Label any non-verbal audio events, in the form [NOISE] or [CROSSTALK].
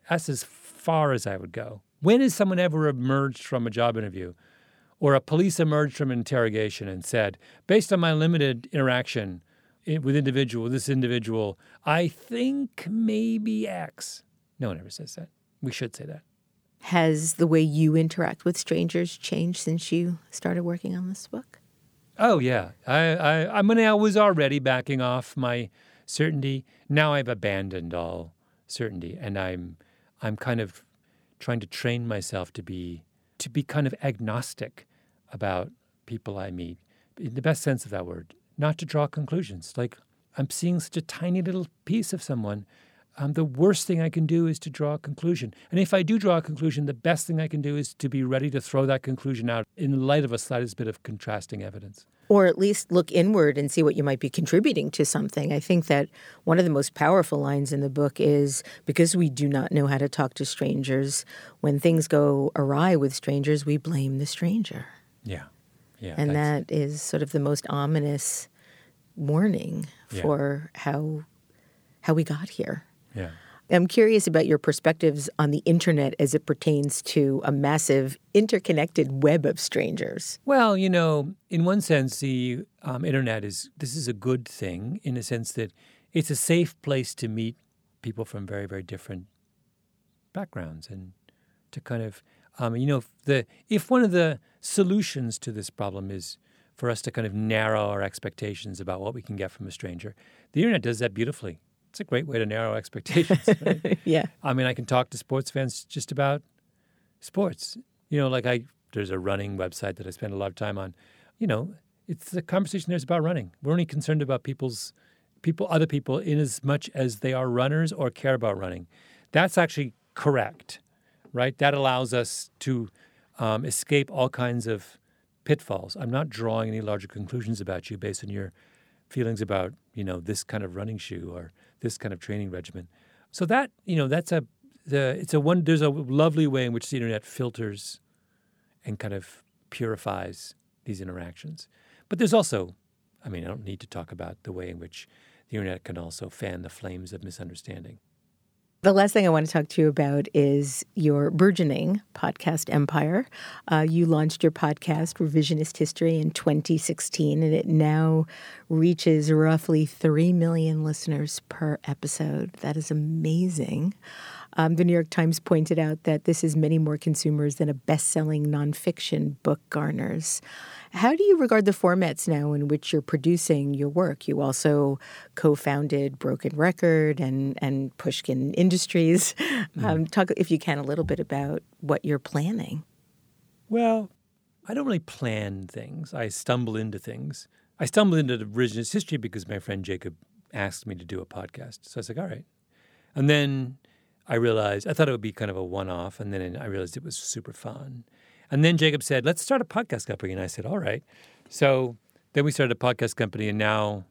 as far as i would go when has someone ever emerged from a job interview, or a police emerged from an interrogation and said, "Based on my limited interaction with individual this individual, I think maybe X"? No one ever says that. We should say that. Has the way you interact with strangers changed since you started working on this book? Oh yeah, I'm. I I, I, mean, I was already backing off my certainty. Now I've abandoned all certainty, and I'm. I'm kind of trying to train myself to be, to be kind of agnostic about people i meet in the best sense of that word not to draw conclusions like i'm seeing such a tiny little piece of someone um, the worst thing i can do is to draw a conclusion and if i do draw a conclusion the best thing i can do is to be ready to throw that conclusion out in light of a slightest bit of contrasting evidence or at least look inward and see what you might be contributing to something. I think that one of the most powerful lines in the book is because we do not know how to talk to strangers, when things go awry with strangers, we blame the stranger. Yeah. Yeah. And that's... that is sort of the most ominous warning for yeah. how, how we got here. Yeah i'm curious about your perspectives on the internet as it pertains to a massive interconnected web of strangers well you know in one sense the um, internet is this is a good thing in the sense that it's a safe place to meet people from very very different backgrounds and to kind of um, you know the if one of the solutions to this problem is for us to kind of narrow our expectations about what we can get from a stranger the internet does that beautifully it's a great way to narrow expectations. Right? [LAUGHS] yeah, I mean, I can talk to sports fans just about sports. You know, like I, there's a running website that I spend a lot of time on. You know, it's a conversation there's about running. We're only concerned about people's people, other people, in as much as they are runners or care about running. That's actually correct, right? That allows us to um, escape all kinds of pitfalls. I'm not drawing any larger conclusions about you based on your feelings about you know this kind of running shoe or. This kind of training regimen. So, that, you know, that's a, the, it's a one, there's a lovely way in which the internet filters and kind of purifies these interactions. But there's also, I mean, I don't need to talk about the way in which the internet can also fan the flames of misunderstanding. The last thing I want to talk to you about is your burgeoning podcast empire. Uh, you launched your podcast, Revisionist History, in 2016, and it now reaches roughly 3 million listeners per episode. That is amazing. Um, the New York Times pointed out that this is many more consumers than a best selling nonfiction book garners. How do you regard the formats now in which you're producing your work? You also co founded Broken Record and and Pushkin Industries. Mm-hmm. Um, talk, if you can, a little bit about what you're planning. Well, I don't really plan things, I stumble into things. I stumbled into the original history because my friend Jacob asked me to do a podcast. So I was like, all right. And then i realized i thought it would be kind of a one-off and then i realized it was super fun and then jacob said let's start a podcast company and i said all right so then we started a podcast company and now